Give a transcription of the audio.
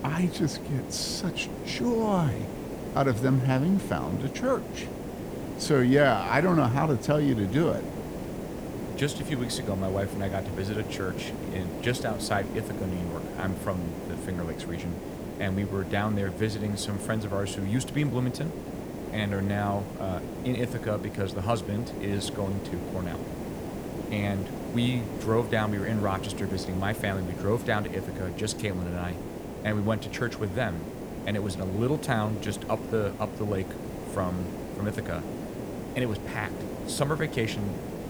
i just get such joy out of them having found a church so yeah i don't know how to tell you to do it just a few weeks ago my wife and i got to visit a church in just outside ithaca new york i'm from the finger lakes region and we were down there visiting some friends of ours who used to be in bloomington and are now uh, in ithaca because the husband is going to cornell and we drove down we were in rochester visiting my family we drove down to ithaca just caitlin and i and we went to church with them and it was in a little town just up the up the lake from from ithaca and it was packed summer vacation